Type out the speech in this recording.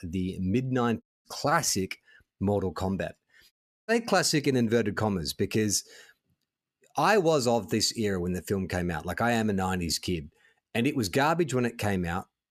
the mid classic Mortal Kombat. say classic in inverted commas because I was of this era when the film came out. Like I am a 90s kid. And it was garbage when it came out.